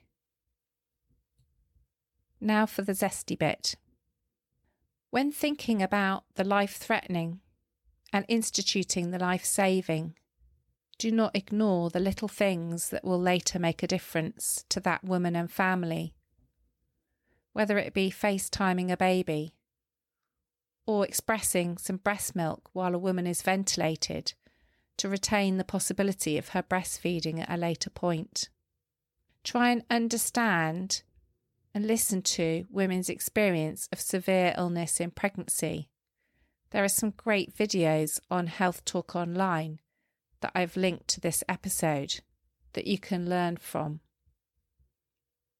Now for the zesty bit. When thinking about the life threatening and instituting the life saving, do not ignore the little things that will later make a difference to that woman and family. Whether it be FaceTiming a baby or expressing some breast milk while a woman is ventilated to retain the possibility of her breastfeeding at a later point. Try and understand. And listen to women's experience of severe illness in pregnancy. There are some great videos on Health Talk Online that I've linked to this episode that you can learn from.